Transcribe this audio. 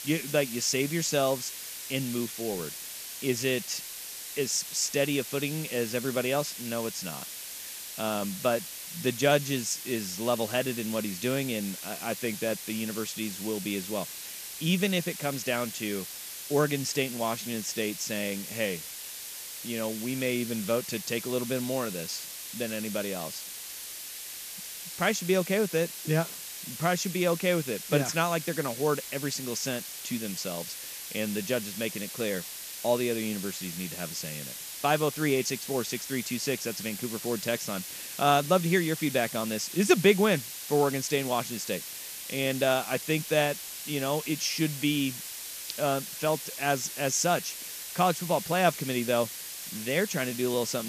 You like you save yourselves and move forward. Is it as steady a footing as everybody else? No, it's not. Um, but the judge is is level headed in what he's doing, and I, I think that the universities will be as well. even if it comes down to Oregon state and Washington state saying, hey, you know, we may even vote to take a little bit more of this than anybody else. Probably should be okay with it. Yeah. Probably should be okay with it. But yeah. it's not like they're going to hoard every single cent to themselves. And the judge is making it clear. All the other universities need to have a say in it. 503-864-6326. That's a Vancouver Ford text line. Uh, I'd love to hear your feedback on this. It's a big win for Oregon State and Washington State. And uh, I think that, you know, it should be uh, felt as, as such. College Football Playoff Committee, though... They're trying to do a little